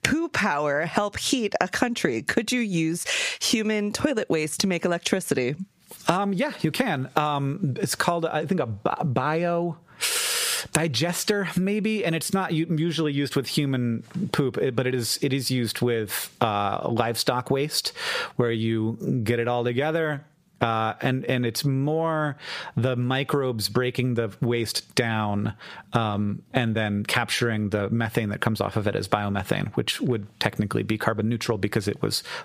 poo power help heat a country? Could you use human toilet waste to make electricity? Um, yeah, you can. Um, it's called, I think, a bio digester, maybe, and it's not usually used with human poop, but it is. It is used with uh, livestock waste, where you get it all together, uh, and and it's more the microbes breaking the waste down, um, and then capturing the methane that comes off of it as biomethane, which would technically be carbon neutral because it was